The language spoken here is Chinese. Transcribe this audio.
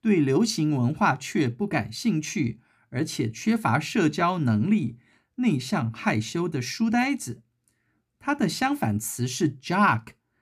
对流行文化却不感兴趣，而且缺乏社交能力。内向害羞的书呆子，它的相反词是